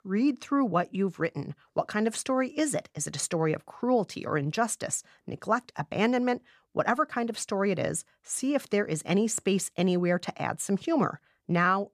read through what you've written. What kind of story is it? Is it a story of cruelty or injustice, neglect, abandonment? Whatever kind of story it is, see if there is any space anywhere to add some humor. Now,